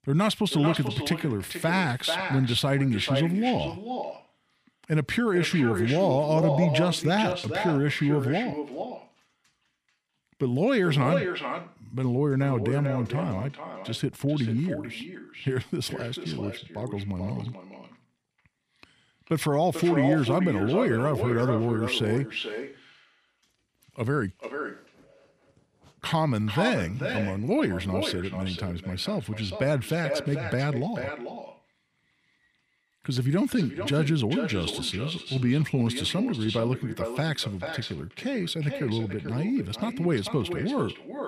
They're not supposed to look at the particular facts when deciding issues of law. And a pure issue of law ought to be just that—a pure issue of law. But lawyers, and I've been a lawyer now a damn long time. I just hit forty years here this last year, which boggles my mind. But for all 40 years I've been a lawyer, I've heard other lawyers say a very common thing among lawyers, and I've said it many times myself, which is bad facts make bad law. Because if you don't think judges or justices will be influenced to some degree by looking at the facts of a particular case, I think you're a little bit naive. It's not the way it's supposed to work,